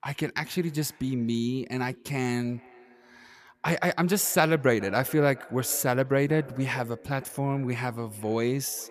I can actually just be me and I can. I, I, I'm just celebrated. I feel like we're celebrated. We have a platform. We have a voice.